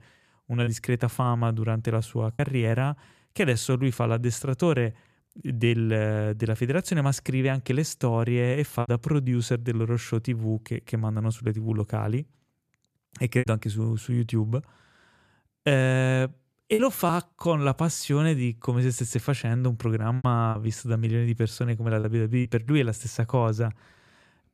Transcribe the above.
una discreta fama durante la sua carriera. Che adesso lui fa l'addestratore del, uh, della federazione, ma scrive anche le storie e fa da producer del loro show TV che, che mandano sulle TV locali e credo anche su, su YouTube. Uh, e lo fa con la passione di come se stesse facendo un programma visto da milioni di persone come la WWE, per lui è la stessa cosa